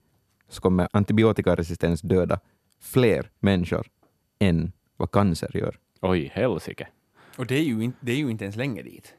så kommer antibiotikaresistens döda fler människor än vad cancer gör. Oj, helsike. Och det är, inte, det är ju inte ens länge dit.